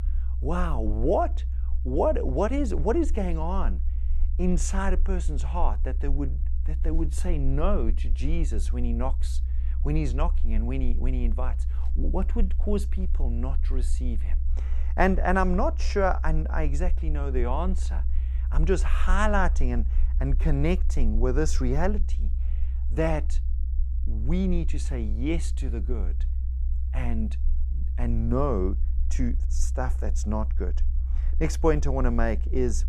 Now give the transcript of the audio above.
wow what what, what, is, what is going on inside a person's heart that they would that they would say no to jesus when he knocks, when he's knocking and when he when he invites what would cause people not to receive him and, and i'm not sure and I, I exactly know the answer i'm just highlighting and, and connecting with this reality that we need to say yes to the good and and no to stuff that's not good next point i want to make is